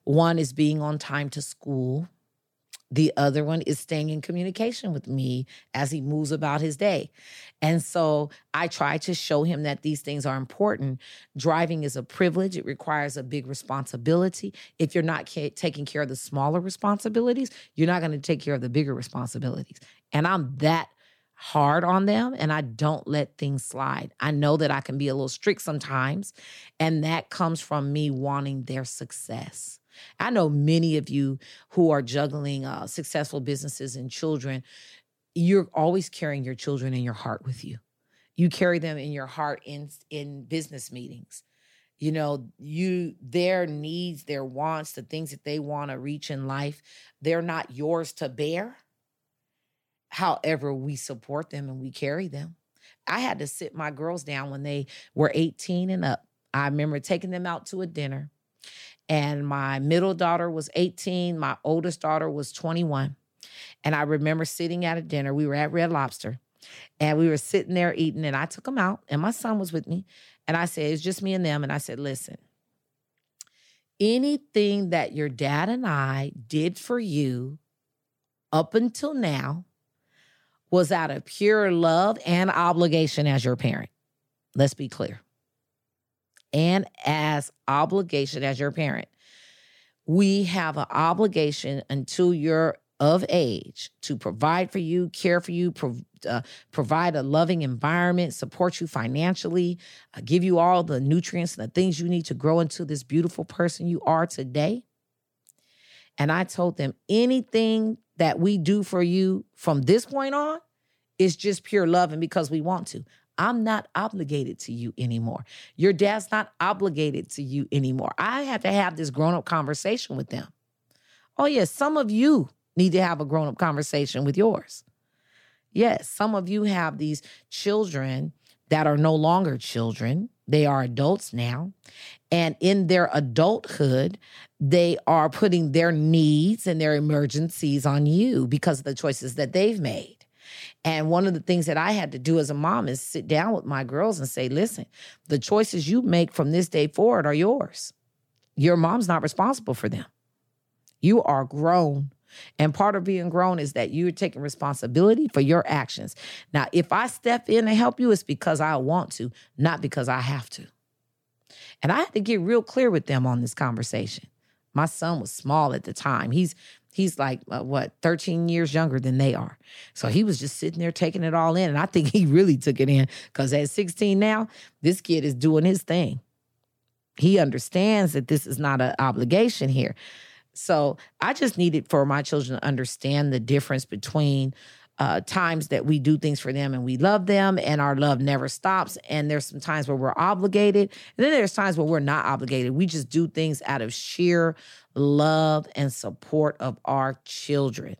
One is being on time to school. The other one is staying in communication with me as he moves about his day. And so I try to show him that these things are important. Driving is a privilege, it requires a big responsibility. If you're not ca- taking care of the smaller responsibilities, you're not going to take care of the bigger responsibilities. And I'm that hard on them, and I don't let things slide. I know that I can be a little strict sometimes, and that comes from me wanting their success. I know many of you who are juggling uh, successful businesses and children. You're always carrying your children in your heart with you. You carry them in your heart in in business meetings. You know you their needs, their wants, the things that they want to reach in life. They're not yours to bear. However, we support them and we carry them. I had to sit my girls down when they were 18 and up. I remember taking them out to a dinner. And my middle daughter was 18. My oldest daughter was 21. And I remember sitting at a dinner. We were at Red Lobster and we were sitting there eating. And I took them out and my son was with me. And I said, It's just me and them. And I said, Listen, anything that your dad and I did for you up until now was out of pure love and obligation as your parent. Let's be clear and as obligation as your parent we have an obligation until you're of age to provide for you care for you prov- uh, provide a loving environment support you financially uh, give you all the nutrients and the things you need to grow into this beautiful person you are today and i told them anything that we do for you from this point on is just pure love and because we want to I'm not obligated to you anymore. Your dad's not obligated to you anymore. I have to have this grown up conversation with them. Oh, yes, some of you need to have a grown up conversation with yours. Yes, some of you have these children that are no longer children, they are adults now. And in their adulthood, they are putting their needs and their emergencies on you because of the choices that they've made. And one of the things that I had to do as a mom is sit down with my girls and say, listen, the choices you make from this day forward are yours. Your mom's not responsible for them. You are grown. And part of being grown is that you're taking responsibility for your actions. Now, if I step in and help you, it's because I want to, not because I have to. And I had to get real clear with them on this conversation my son was small at the time he's he's like what 13 years younger than they are so he was just sitting there taking it all in and i think he really took it in because at 16 now this kid is doing his thing he understands that this is not an obligation here so i just needed for my children to understand the difference between uh, times that we do things for them and we love them, and our love never stops. And there's some times where we're obligated. And then there's times where we're not obligated. We just do things out of sheer love and support of our children.